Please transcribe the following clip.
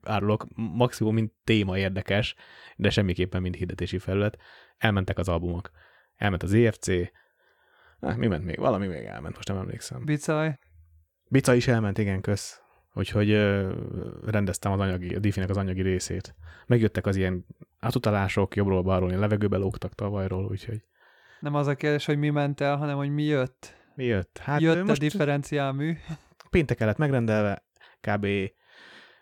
árulok, maximum mint téma érdekes, de semmiképpen mint hirdetési felület. Elmentek az albumok. Elment az EFC. Hát mi ment még? Valami még elment, most nem emlékszem. Bicaj. Bica is elment, igen, kösz. Úgyhogy ö, rendeztem az anyagi, a az anyagi részét. Megjöttek az ilyen átutalások, jobbról balról, ilyen levegőbe lógtak tavalyról, úgyhogy... Nem az a kérdés, hogy mi ment el, hanem hogy mi jött. Mi jött? Hát jött a differenciál differenciálmű. Péntek el lett megrendelve, kb.